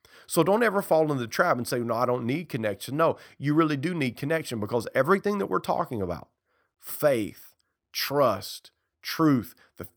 so, don't ever fall into the trap and say, No, I don't need connection. No, you really do need connection because everything that we're talking about faith, trust, truth, the